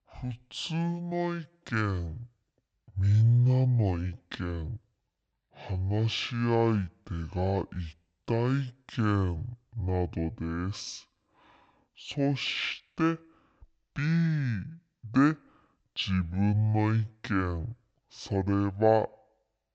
普通の意見みんなの意見話し相手が言った意見などですそして B で自分の意見それは